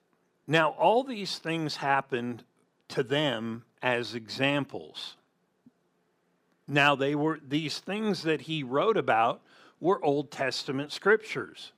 Now all these things happened to them as examples. Now they were, these things that he wrote about were Old Testament scriptures.